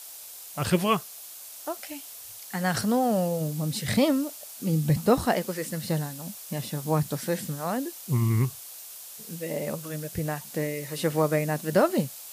החברה. אוקיי. אנחנו ממשיכים בתוך האקוסיסטים שלנו, השבוע תוסס מאוד, ועוברים לפינת השבוע בעינת ודובי.